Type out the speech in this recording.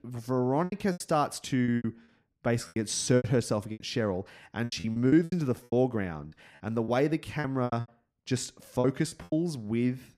Veronica starts to basically assert herself against Cheryl, and she moves into the foreground, and the way the camera just focus pulls with.